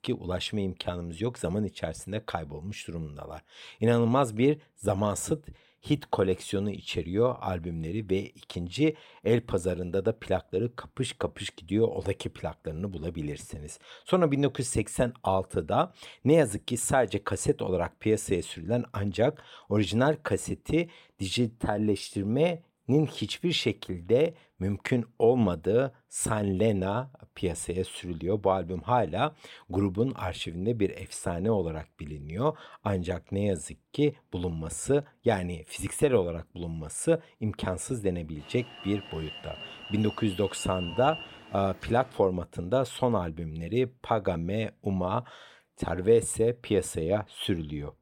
ki ulaşma imkanımız yok. Zaman içerisinde kaybolmuş durumundalar. İnanılmaz bir zamansız hit koleksiyonu içeriyor albümleri ve ikinci el pazarında da plakları kapış kapış gidiyor. O ki plaklarını bulabilirsiniz. Sonra 1986'da ne yazık ki sadece kaset olarak piyasaya sürülen ancak orijinal kaseti dijitalleştirme Nin hiçbir şekilde mümkün olmadığı San Lena piyasaya sürülüyor. Bu albüm hala grubun arşivinde bir efsane olarak biliniyor. Ancak ne yazık ki bulunması yani fiziksel olarak bulunması imkansız denebilecek bir boyutta. 1990'da plak formatında son albümleri Pagame Uma halbeyse piyasaya sürülüyor.